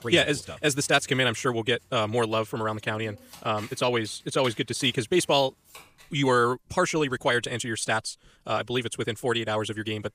yeah, cool as, stuff as the stats come in i'm sure we'll get uh, more love from around the county and um, it's always, it's always good to see cause baseball, you are partially required to enter your stats. Uh, I believe it's within 48 hours of your game, but